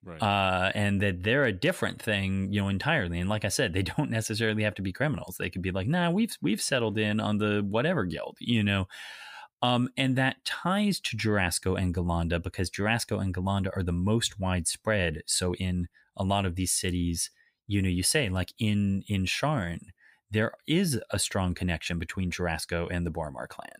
right uh, and that they're a different thing you know entirely and like i said they don't necessarily have to be criminals they could be like nah we've we've settled in on the whatever guild you know um and that ties to Jurassic and Galanda because Jurasco and Galanda are the most widespread. So in a lot of these cities, you know, you say like in in Sharn, there is a strong connection between Jurassic and the bormar